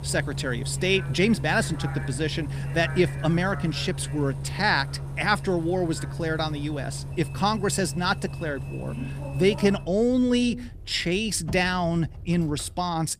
Secretary of State. James Madison took the position that if American ships were attacked after a war was declared on the U.S., if Congress has not declared war, they can only chase down in response